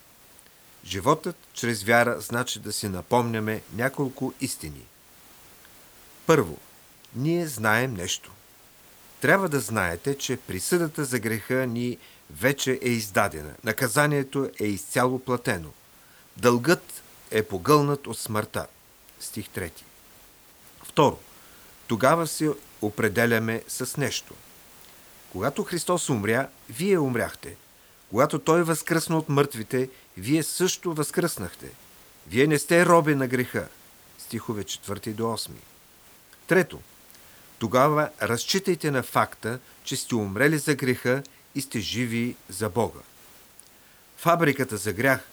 Животът чрез вяра значи да си напомняме няколко истини. Първо, ние знаем нещо. Трябва да знаете, че присъдата за греха ни вече е издадена. Наказанието е изцяло платено. Дългът е погълнат от смъртта. Стих 3. Второ, тогава се определяме с нещо. Когато Христос умря, вие умряхте. Когато Той възкръсна от мъртвите, вие също възкръснахте. Вие не сте роби на греха. Стихове 4 до 8. Трето. Тогава разчитайте на факта, че сте умрели за греха и сте живи за Бога. Фабриката за грях,